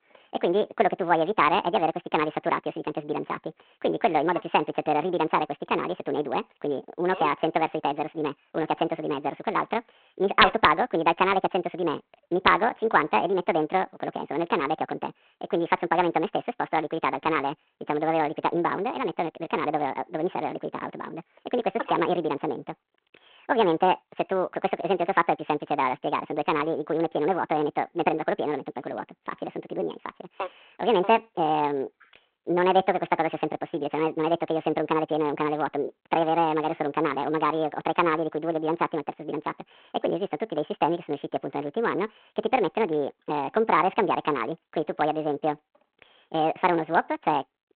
E quindi quello che tu vuoi evitare è di avere questi canali saturati o si dice anche sbilanciati. Quindi quello, il modo sì. più semplice per ribilanciare questi canali, se tu ne hai due, quindi uno sì. che ha 100 verso di te è 0 su di me, uno che ha 100 su di me è 0 su quell'altro, mi sì. autopago, quindi dal canale che ha 100 su di me mi pago 50 e li metto dentro o quello che è, insomma, nel canale che ho con te. E Quindi faccio un pagamento a me stesso e sposto la liquidità dal canale, diciamo dove avevo la liquidità inbound, e la metto nel, nel canale dove, uh, dove mi serve la liquidità outbound. E quindi questo okay. si chiama il ribilanciamento. Ovviamente, se tu. Questo esempio che ho fatto è il più semplice da, da spiegare: sono due canali di cui uno è pieno e uno è vuoto, e ne, metto, ne prendo da quello pieno e lo metto un po' in quello vuoto. Facile. Sono tutti e due miei. Facile. Sì. Ovviamente. Sì. Ehm, non è detto che questa cosa sia sempre possibile, cioè non è, non è detto che io ho sempre un canale pieno e un canale vuoto, potrei avere magari ho solo un canale o magari ho tre canali di cui due li ho bilanciati ma il terzo sbilanciato. E quindi esistono tutti dei sistemi che sono usciti appunto nell'ultimo anno che ti permettono di eh, comprare e scambiare canali. Quindi tu puoi ad esempio eh, fare uno swap, cioè eh,